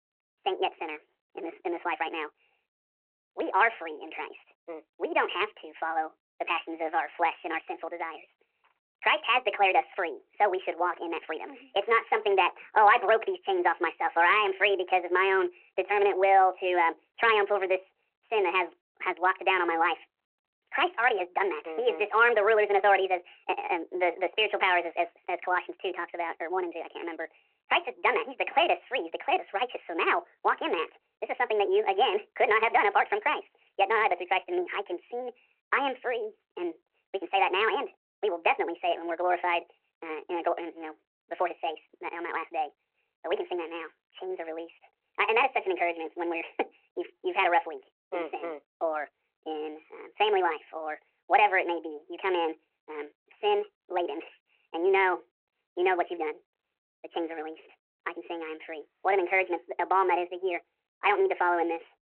saint yet sinner in this in this life right now, we are free in Christ. Mm. We don't have to follow the passions of our flesh and our sinful desires. Christ has declared us free, so we should walk in that freedom. Mm-hmm. It's not something that, oh, I broke these chains off myself or I am free because of my own determinate will to um, triumph over this sin that has has locked down on my life. Christ already has done that. Mm-hmm. He has disarmed the rulers and authorities as uh, um, the the spiritual powers as, as as Colossians 2 talks about or one and two, I can't remember. Christ has done that. He's declared us free. He's declared us righteous. So now walk in that. This is something that you, again, could not have done apart from Christ. Yet not I, but through Christ in me. I can sing, I am free. And we can say that now, and we will definitely say it when we're glorified uh, in a, in, you know, before his face that, on that last day. But we can sing that now. Chains are released. I, and that is such an encouragement when we're. You've, you've had a rough week in mm, sin mm. or in um, family life or whatever it may be you come in um, sin laden and you know you know what you've done the chains are released i can sing i am free what an encouragement a balm that is to hear i don't need to follow in this